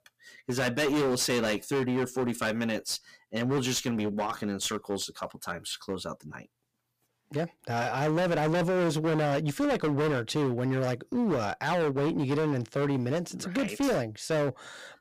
Because I bet you it will say like 30 or 45 minutes, and we're just going to be walking in circles a couple times to close out the night. Yeah, I love it. I love always when uh, you feel like a winner too, when you're like, ooh, an hour wait and you get in in 30 minutes. It's right. a good feeling. So,